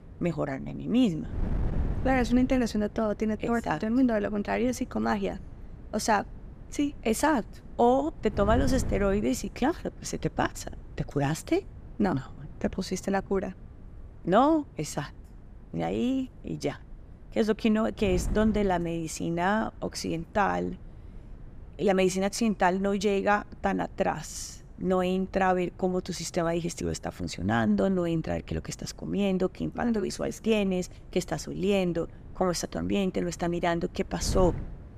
mejorarme a mí misma. Claro, es una integración de todo, tiene tort- todo el mundo, de lo contrario es psicomagia. O sea, sí, exacto. O te toma los esteroides y claro, pues se te pasa. ¿Te curaste? No, no. te pusiste la cura. No, exacto. De ahí y ya que es donde la medicina occidental, la medicina occidental no llega tan atrás, no entra a ver cómo tu sistema digestivo está funcionando, no entra a ver qué es lo que estás comiendo, qué impacto visuales tienes, qué estás oliendo, cómo está tu ambiente, lo está mirando, qué pasó,